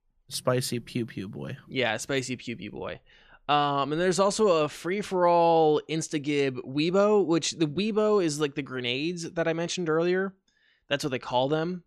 Spicy Pew Pew Boy. Yeah, Spicy Pew Pew Boy. Um, and there's also a free for all Instagib Weibo, which the Weibo is like the grenades that I mentioned earlier. That's what they call them.